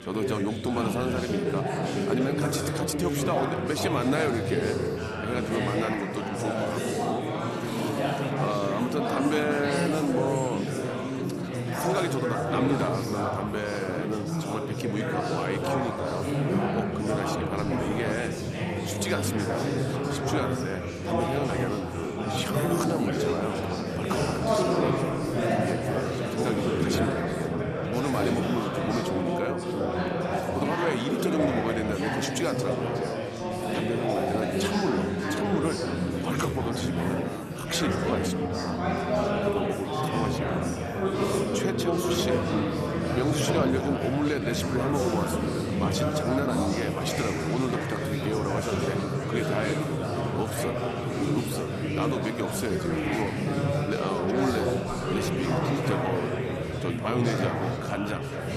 저도 저 욕돈 받아 사는 사람이니까 아니면 같이 같이 태웁시다 몇 시에 만나요 이렇게. 해가지고 만나는 것도 좀 좋을 것 같고. 어, 아무튼 담배는 뭐, 생각이 저도 나, 납니다. 그러나 담배는 정말 백히무익하고 아예 키우니까요. 꼭 금연하시기 바랍니다. 이게 쉽지가 않습니다. 예. 쉽지가 않은데, 담배 생각날 때는 그 시원한 물이잖아요. 그거를 벌컥벌컥 드시면은 그게 이제 좀 생각이 좀 가십니다. 예. 물을 많이 먹으면 몸에 좋으니까요. 보통 하루에 2터 정도 먹어야 된다는데 그게 쉽지가 않더라고요. 예. 담배 생각날 때는 찬물로, 찬물을 벌컥벌컥 드시면은 확실히 효과가 있습니다. 그 방법을 꼭 사용하시기 바랍니다. 최창수씨, 명수씨가 알려준 오믈렛 레시피를 해 먹어보았습니다. 맛이 장난 아닌 게 맛있더라고요. 오늘도 부탁드릴게요라고 하셨는데 그게 다예요. 없어. 없어. 나도 몇개 없어요. 지금 그거 오믈렛 레시피 진짜 거 저기 마요네즈하고 간장.